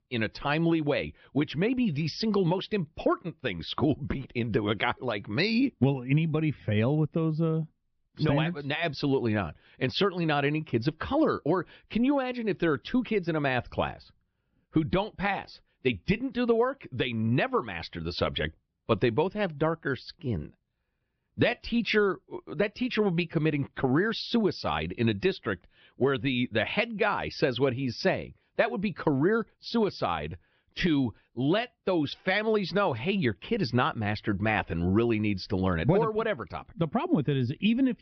in a timely way, which may be the single most important thing school beat into a guy like me. Will anybody fail with those? Uh... Standards? No, absolutely not. And certainly not any kids of color. Or can you imagine if there are two kids in a math class who don't pass? They didn't do the work, they never mastered the subject, but they both have darker skin. That teacher that teacher would be committing career suicide in a district where the the head guy says what he's saying. That would be career suicide to let those families know hey your kid has not mastered math and really needs to learn it Boy, or the, whatever topic the problem with it is even if